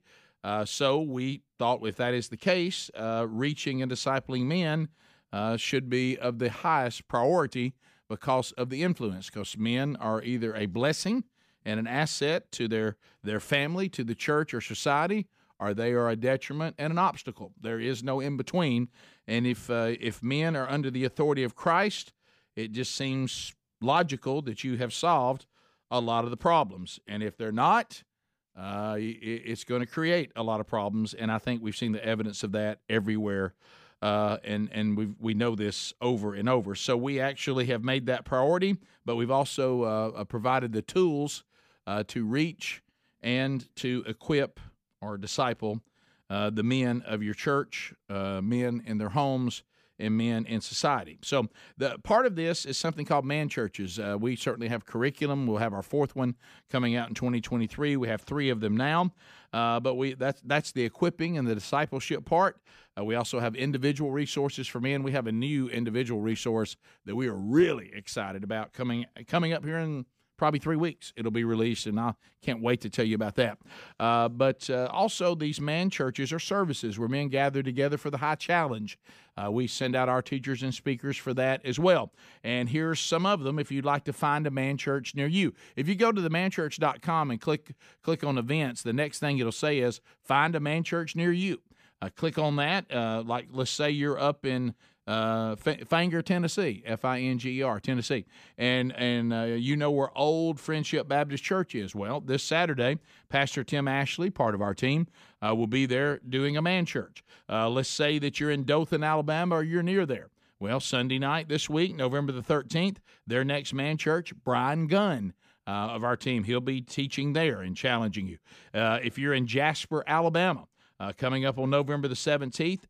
Uh, so we thought if that is the case, uh, reaching and discipling men uh, should be of the highest priority because of the influence, because men are either a blessing. And an asset to their, their family, to the church or society, or they are a detriment and an obstacle. There is no in between. And if, uh, if men are under the authority of Christ, it just seems logical that you have solved a lot of the problems. And if they're not, uh, it, it's going to create a lot of problems. And I think we've seen the evidence of that everywhere. Uh, and and we've, we know this over and over. So we actually have made that priority, but we've also uh, provided the tools. Uh, to reach and to equip or disciple uh, the men of your church uh, men in their homes and men in society so the part of this is something called man churches uh, we certainly have curriculum we'll have our fourth one coming out in 2023 we have three of them now uh, but we that's that's the equipping and the discipleship part uh, we also have individual resources for men we have a new individual resource that we are really excited about coming coming up here in Probably three weeks it'll be released, and I can't wait to tell you about that. Uh, but uh, also, these man churches are services where men gather together for the high challenge. Uh, we send out our teachers and speakers for that as well. And here's some of them if you'd like to find a man church near you. If you go to the man and click, click on events, the next thing it'll say is find a man church near you. Uh, click on that. Uh, like, let's say you're up in uh, Fanger, Tennessee, F I N G E R, Tennessee. And and, uh, you know where Old Friendship Baptist Church is. Well, this Saturday, Pastor Tim Ashley, part of our team, uh, will be there doing a man church. Uh, let's say that you're in Dothan, Alabama, or you're near there. Well, Sunday night this week, November the 13th, their next man church, Brian Gunn uh, of our team, he'll be teaching there and challenging you. Uh, if you're in Jasper, Alabama, uh, coming up on November the 17th, uh,